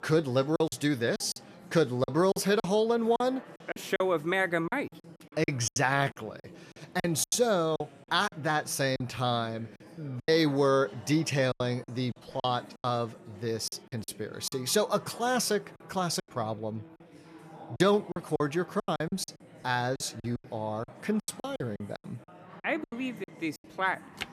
could liberals do this? Could liberals hit a hole in one? A show of mega might. Exactly. And so, at that same time they were detailing the plot of this conspiracy. So a classic classic problem. Don't record your crimes as you are conspiring them. I believe that this plot